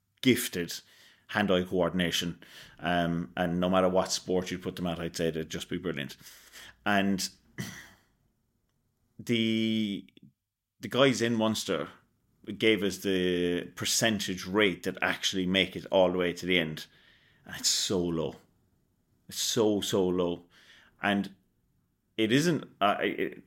gifted hand-eye coordination. Um, and no matter what sport you put them at, I'd say they'd just be brilliant. And the the guys in monster gave us the percentage rate that actually make it all the way to the end and it's so low it's so so low and it isn't